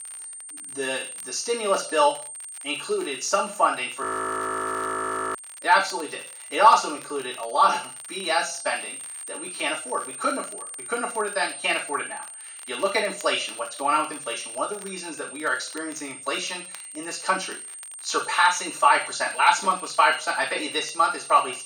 The, the stimulus bill included some funding for It absolutely did. It also included a lot of BS spending that we can't afford. We couldn't afford. We couldn't afford it then. Can't afford it now. You look at inflation, what's going on with inflation? One of the reasons that we are experiencing inflation in this country surpassing 5%. Last month was 5%. I bet you this month is probably